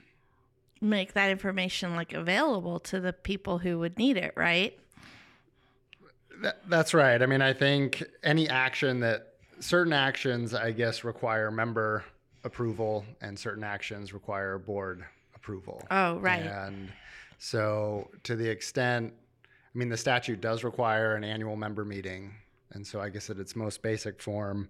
make that information like available to the people who would need it right that, that's right i mean i think any action that certain actions I guess require member approval and certain actions require board approval. Oh, right. And so to the extent, I mean the statute does require an annual member meeting. And so I guess at its most basic form